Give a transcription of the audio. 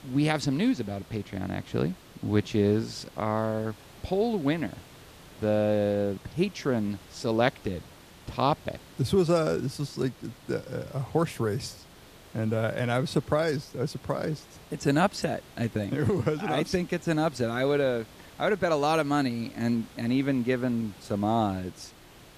We have some news about Patreon actually, which is our poll winner, the patron selected topic. This was a this was like a, a horse race. And, uh, and I was surprised. I was surprised. It's an upset. I think. It was an upset. I think it's an upset. I would have. I would have bet a lot of money, and and even given some odds